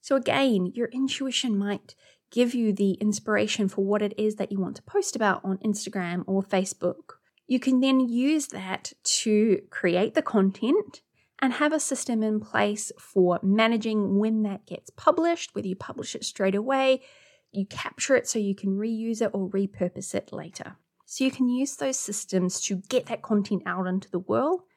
So, again, your intuition might give you the inspiration for what it is that you want to post about on Instagram or Facebook. You can then use that to create the content and have a system in place for managing when that gets published, whether you publish it straight away. You capture it so you can reuse it or repurpose it later. So, you can use those systems to get that content out into the world.